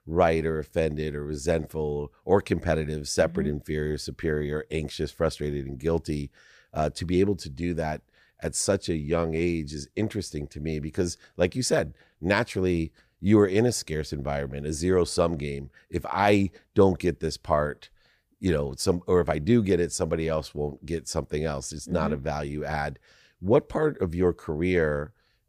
right or offended or resentful or competitive, separate, mm-hmm. inferior, superior, anxious, frustrated, and guilty. Uh, to be able to do that at such a young age is interesting to me because, like you said, naturally. You are in a scarce environment, a zero sum game. If I don't get this part, you know, some, or if I do get it, somebody else won't get something else. It's not mm-hmm. a value add. What part of your career